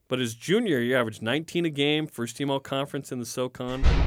But as junior, he averaged 19 a game, first team all conference in the SOCON,